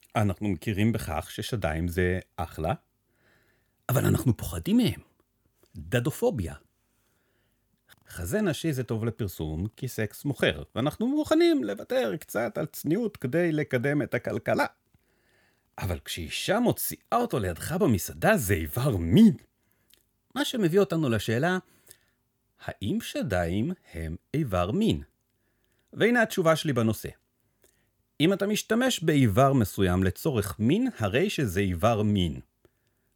אנחנו מכירים בכך ששדיים זה אחלה, אבל אנחנו פוחדים מהם. דדופוביה. חזה נשי זה טוב לפרסום כי סקס מוכר, ואנחנו מוכנים לוותר קצת על צניעות כדי לקדם את הכלכלה. אבל כשאישה מוציאה אותו לידך במסעדה זה איבר מין. מה שמביא אותנו לשאלה, האם שדיים הם איבר מין? והנה התשובה שלי בנושא. אם אתה משתמש בעיבר מסוים לצורך מין, הרי שזה עיבר מין.